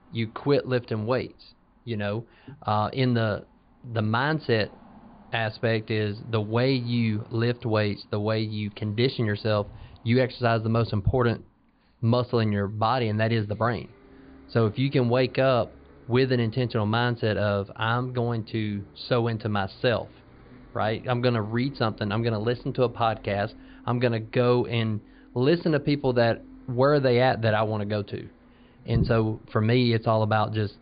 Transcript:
you quit lifting weights you know uh, in the the mindset aspect is the way you lift weights the way you condition yourself you exercise the most important muscle in your body and that is the brain so if you can wake up with an intentional mindset of i'm going to sew into myself Right. I'm going to read something. I'm going to listen to a podcast. I'm going to go and listen to people that, where are they at that I want to go to? And so for me, it's all about just